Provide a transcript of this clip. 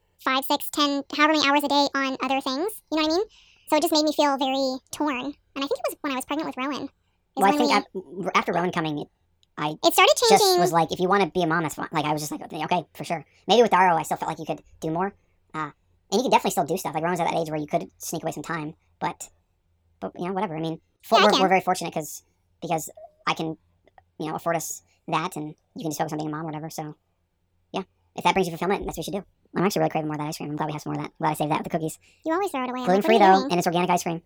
Five, six, ten—however many hours a day on other things. You know what I mean. So it just made me feel very torn. And I think it was when I was pregnant with Rowan. Is well, when I think we I, after Rowan coming. It, I. It started changing. Just was like if you want to be a mom, that's fine. Like I was just like, okay, for sure. Maybe with the RO, I still felt like you could do more. uh And you could definitely still do stuff. Like Rowan's at that age where you could sneak away some time, but but you know whatever i mean for, yeah, I we're, we're very fortunate because because i can you know afford us that and you can just focus on being a mom or whatever so yeah if that brings you fulfillment that's what you should do i'm actually really craving more of that ice cream i'm glad we have some more of that I'm glad i saved that with the cookies you always throw it away gluten free though doing? and it's organic ice cream